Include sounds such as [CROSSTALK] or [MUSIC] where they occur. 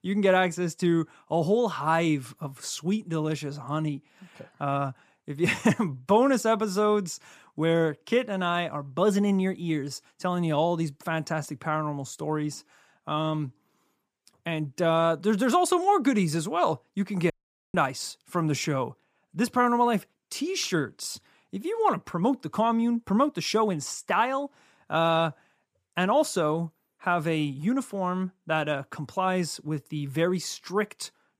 you can get access to a whole hive of sweet, delicious honey. Okay. Uh, if you [LAUGHS] bonus episodes where Kit and I are buzzing in your ears, telling you all these fantastic paranormal stories. Um, and uh, there's, there's also more goodies as well. You can get merchandise from the show. This Paranormal life, T-shirts if you want to promote the commune promote the show in style uh, and also have a uniform that uh, complies with the very strict